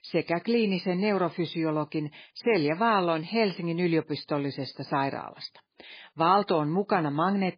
sekä kliinisen neurofysiologin Selja Vaalon Helsingin yliopistollisesta sairaalasta. Vaalto on mukana